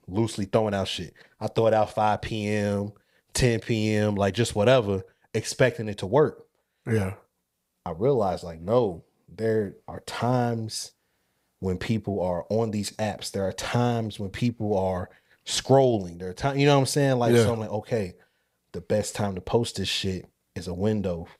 loosely throwing out shit. I throw it out five p.m. 10 p.m., like just whatever, expecting it to work. Yeah. I realized, like, no, there are times when people are on these apps. There are times when people are scrolling. There are time, you know what I'm saying? Like, yeah. so I'm like, okay, the best time to post this shit is a window.